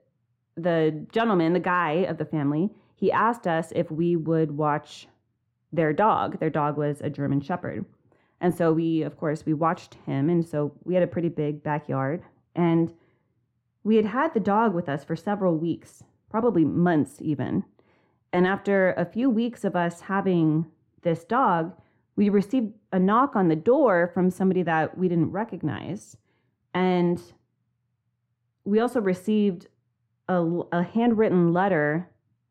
the gentleman, the guy of the family, he asked us if we would watch their dog. Their dog was a German Shepherd. And so we, of course, we watched him. And so we had a pretty big backyard. And we had had the dog with us for several weeks, probably months even. And after a few weeks of us having this dog, we received a knock on the door from somebody that we didn't recognize. And we also received a, a handwritten letter